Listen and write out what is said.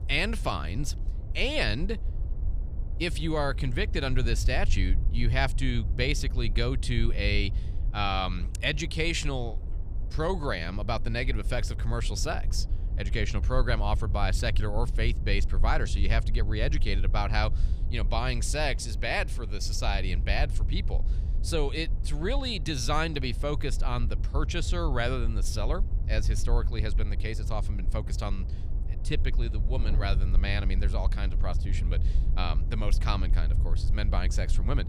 and fines and if you are convicted under this statute you have to basically go to a um, educational program about the negative effects of commercial sex educational program offered by a secular or faith-based provider so you have to get re-educated about how you know buying sex is bad for the society and bad for people so it's really designed to be focused on the purchaser rather than the seller as historically has been the case it's often been focused on typically the woman rather than the man i mean there's all kinds of prostitution but um, the most common kind of course is men buying sex from women